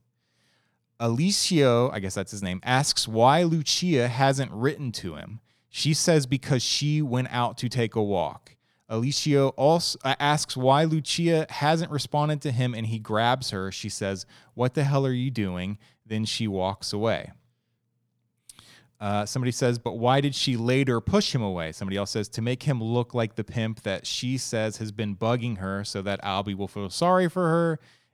Alicio, I guess that's his name, asks why Lucia hasn't written to him. She says, Because she went out to take a walk. Alicio also asks why Lucia hasn't responded to him, and he grabs her. She says, What the hell are you doing? Then she walks away uh somebody says but why did she later push him away somebody else says to make him look like the pimp that she says has been bugging her so that albie will feel sorry for her